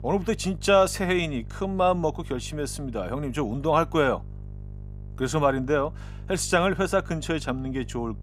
오늘부터 진짜 새해이니 큰 마음 먹고 결심했습니다. 형님, 저 운동할 거예요. 그래서 말인데요. 헬스장을 회사 근처에 잡는 게